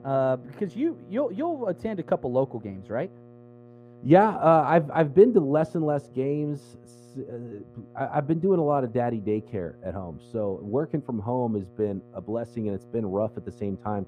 because you you'll, you'll attend a couple local games, right? Yeah, uh, I've I've been to less and less games. I've been doing a lot of daddy daycare at home, so working from home has been a blessing, and it's been rough at the same time